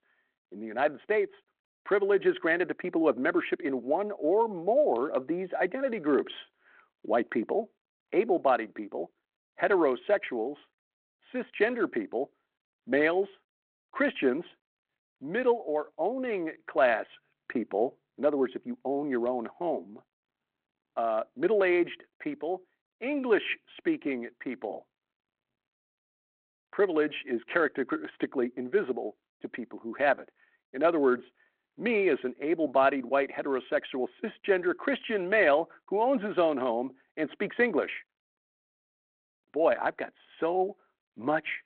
In the United States, privilege is granted to people who have membership in one or more of these identity groups white people, able bodied people, heterosexuals, cisgender people, males, Christians, Middle or owning class people, in other words, if you own your own home, uh, middle aged people, English speaking people. Privilege is characteristically invisible to people who have it. In other words, me as an able bodied white heterosexual cisgender Christian male who owns his own home and speaks English, boy, I've got so much